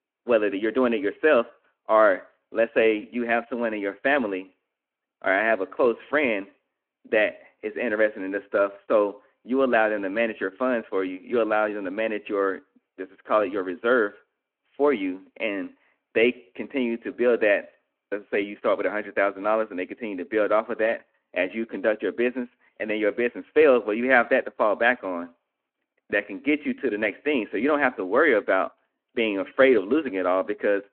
whether that you're doing it yourself, or let's say you have someone in your family, or I have a close friend that is interested in this stuff, so you allow them to manage your funds for you, you allow them to manage your this is called your reserve for you, and they continue to build that. Let's say you start with a hundred thousand dollars, and they continue to build off of that as you conduct your business. And then your business fails, but well, you have that to fall back on, that can get you to the next thing. So you don't have to worry about being afraid of losing it all because